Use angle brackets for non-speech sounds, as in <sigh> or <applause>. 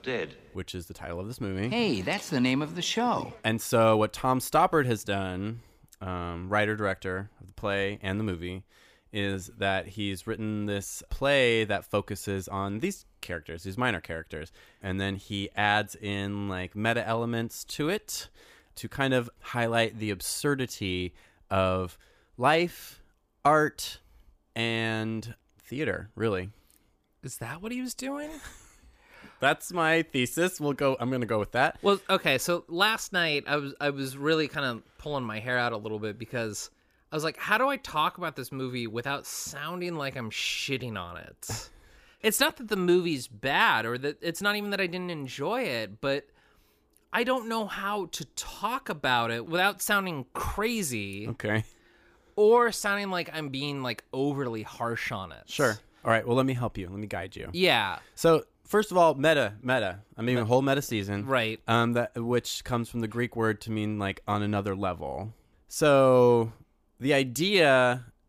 dead. Which is the title of this movie. Hey, that's the name of the show. And so, what Tom Stoppard has done, um, writer director of the play and the movie, is that he's written this play that focuses on these characters, these minor characters. And then he adds in like meta elements to it to kind of highlight the absurdity of life, art, and theater, really. Is that what he was doing? <laughs> That's my thesis. We'll go I'm going to go with that. Well, okay. So last night I was I was really kind of pulling my hair out a little bit because I was like, how do I talk about this movie without sounding like I'm shitting on it? <laughs> it's not that the movie's bad or that it's not even that I didn't enjoy it, but I don't know how to talk about it without sounding crazy. Okay. Or sounding like I'm being like overly harsh on it. Sure. All right, well, let me help you. Let me guide you. Yeah. So First of all, meta meta I mean Met- a whole meta season right um, that, which comes from the Greek word to mean like on another level, so the idea